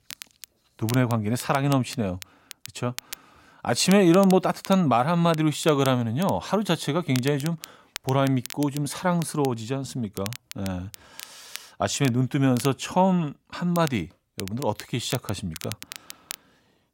두 분의 관계는 사랑이 넘치네요. 그렇죠? 아침에 이런 뭐 따뜻한 말 한마디로 시작을 하면요. 은 하루 자체가 굉장히 좀 보람있고 좀 사랑스러워지지 않습니까? 네. 아침에 눈 뜨면서 처음 한마디, 여러분들 어떻게 시작하십니까?